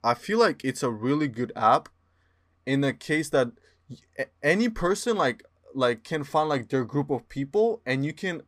i feel like it's a really good app in the case that any person like like can find like their group of people and you can